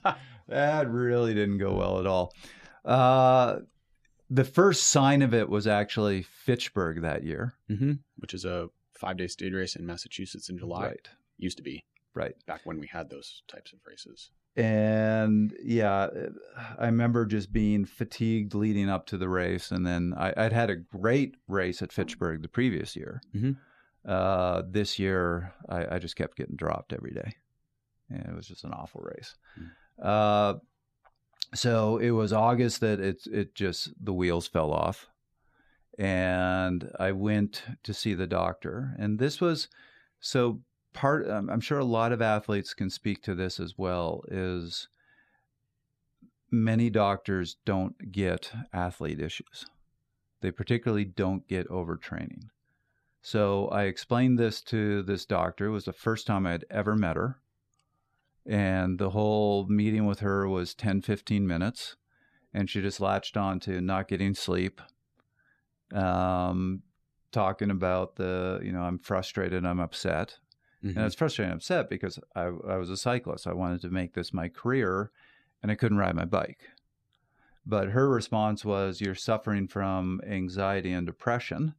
that really didn't go well at all. Uh, the first sign of it was actually Fitchburg that year. Mm-hmm. Which is a five-day state race in Massachusetts in July, right. it used to be right back when we had those types of races. And yeah, I remember just being fatigued leading up to the race. And then I, I'd had a great race at Fitchburg the previous year. Mm-hmm. Uh, this year, I, I just kept getting dropped every day. And it was just an awful race. Mm-hmm. Uh, so it was August that it, it just, the wheels fell off. And I went to see the doctor. And this was so. Part, I'm sure a lot of athletes can speak to this as well, is many doctors don't get athlete issues. They particularly don't get overtraining. So I explained this to this doctor. It was the first time I had ever met her. And the whole meeting with her was 10, 15 minutes. And she just latched on to not getting sleep. Um, talking about the, you know, I'm frustrated, I'm upset. Mm-hmm. And it's frustrating and upset because I, I was a cyclist. I wanted to make this my career and I couldn't ride my bike. But her response was, You're suffering from anxiety and depression.